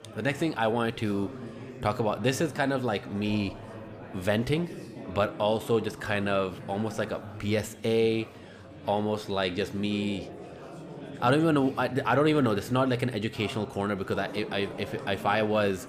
The next thing I wanted to talk about this is kind of like me venting, but also just kind of almost like a PSA, almost like just me. I don't even know, I, I don't even know. It's not like an educational corner because I, I, if, if I was